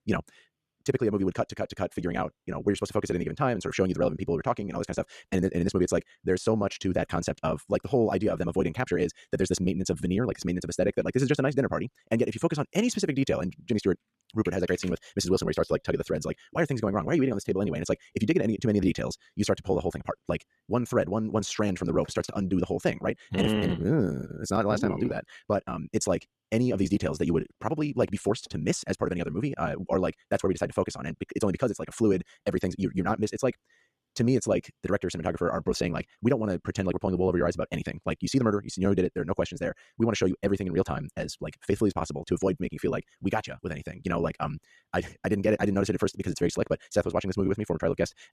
you know, typically a movie would cut to cut to cut, figuring out. You know where you're supposed to focus at any given time, and sort of showing you the relevant people who are talking and all this kind of stuff. And in, this, and in this movie, it's like there's so much to that concept of like the whole idea of them avoiding capture is that there's this maintenance of veneer, like this maintenance of aesthetic. That like this is just a nice dinner party, and yet if you focus on any specific detail, and Jimmy Stewart, Rupert has that great scene with Missus Wilson where he starts to like tug at the threads. Like, why are things going wrong? Why are you eating on this table anyway? And it's like if you dig into any too many of the details, you start to pull the whole thing apart. Like. One thread, one one strand from the rope starts to undo the whole thing, right? And, if, and if, it's not the last Ooh. time I'll do that. But um, it's like any of these details that you would probably like be forced to miss as part of any other movie uh, are like that's where we decide to focus on, and be- it's only because it's like a fluid everything's you- you're not miss. It's like. To me, it's like the director, cinematographer are both saying, like, we don't want to pretend like we're pulling the wool over your eyes about anything. Like, you see the murder, you, see, you know who did it. There are no questions there. We want to show you everything in real time as like faithfully as possible to avoid making you feel like we got you with anything. You know, like, um, I I didn't get it. I didn't notice it at first because it's very slick. But Seth was watching this movie with me, former trial of guest